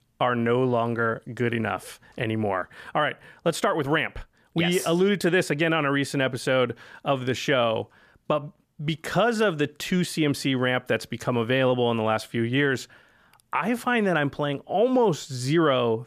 are no longer good enough anymore. All right, let's start with ramp. We yes. alluded to this again on a recent episode of the show, but because of the two cmc ramp that's become available in the last few years i find that i'm playing almost zero